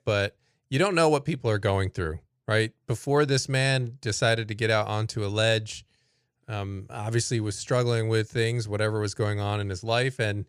but. You don't know what people are going through. Right. Before this man decided to get out onto a ledge, um, obviously he was struggling with things, whatever was going on in his life. And,